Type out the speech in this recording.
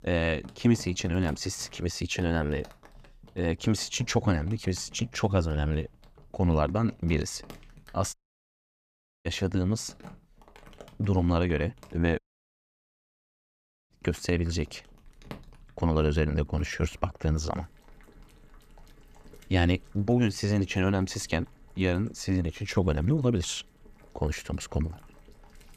e, kimisi için önemsiz, kimisi için, önemli, e, kimisi için önemli, kimisi için çok önemli, kimisi için çok az önemli konulardan birisi. Aslında yaşadığımız durumlara göre ve değişik gösterebilecek konular üzerinde konuşuyoruz baktığınız zaman. Yani bugün sizin için önemsizken yarın sizin için çok önemli olabilir konuştuğumuz konular.